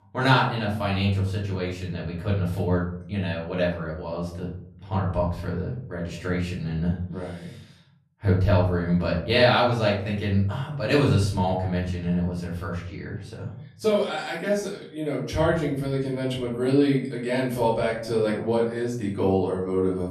we're not in a financial situation that we couldn't afford. You know, whatever it was, the hundred bucks for the registration and the, right hotel room but yeah i was like thinking oh, but it was a small convention and it was their first year so so i guess you know charging for the convention would really again fall back to like what is the goal or motive of